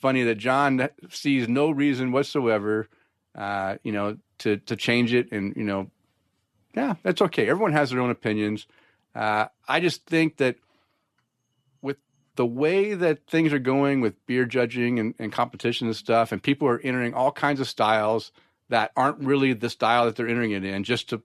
funny that John sees no reason whatsoever, uh, you know, to to change it, and you know, yeah, that's okay. Everyone has their own opinions. Uh, I just think that with the way that things are going with beer judging and, and competition and stuff, and people are entering all kinds of styles that aren't really the style that they're entering it in, just to